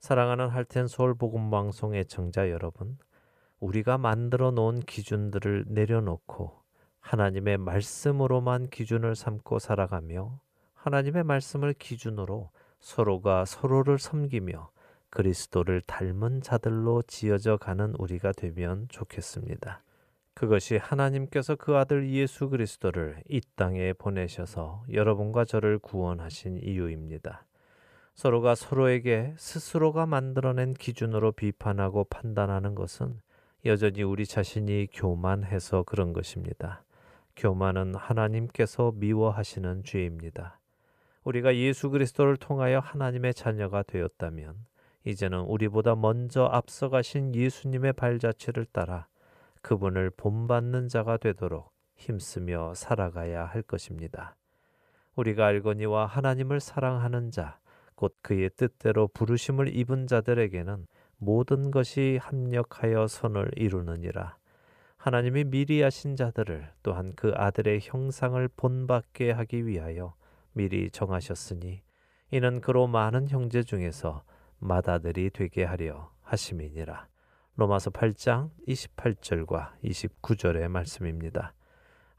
사랑하는 할텐 서울복음방송의 청자 여러분, 우리가 만들어 놓은 기준들을 내려놓고 하나님의 말씀으로만 기준을 삼고 살아가며 하나님의 말씀을 기준으로 서로가 서로를 섬기며 그리스도를 닮은 자들로 지어져 가는 우리가 되면 좋겠습니다. 그것이 하나님께서 그 아들 예수 그리스도를 이 땅에 보내셔서 여러분과 저를 구원하신 이유입니다. 서로가 서로에게 스스로가 만들어낸 기준으로 비판하고 판단하는 것은 여전히 우리 자신이 교만해서 그런 것입니다. 교만은 하나님께서 미워하시는 죄입니다. 우리가 예수 그리스도를 통하여 하나님의 자녀가 되었다면 이제는 우리보다 먼저 앞서가신 예수님의 발자취를 따라 그분을 본받는 자가 되도록 힘쓰며 살아가야 할 것입니다. 우리가 알거니와 하나님을 사랑하는 자, 곧 그의 뜻대로 부르심을 입은 자들에게는 모든 것이 합력하여 선을 이루느니라. 하나님이 미리 하신 자들을 또한 그 아들의 형상을 본받게 하기 위하여 미리 정하셨으니, 이는 그로 많은 형제 중에서 맏아들이 되게 하려 하심이니라. 로마서 8장 28절과 29절의 말씀입니다.